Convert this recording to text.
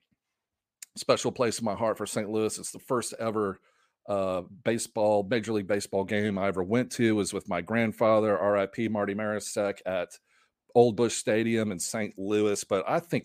special place in my heart for St. Louis. It's the first ever uh, baseball, Major League Baseball game I ever went to it was with my grandfather, R.I.P. Marty Marasek, at Old Bush Stadium in St. Louis. But I